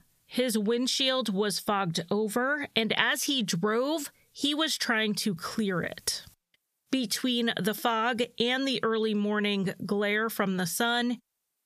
His windshield was fogged over, and as he drove, he was trying to clear it. Between the fog and the early morning glare from the sun,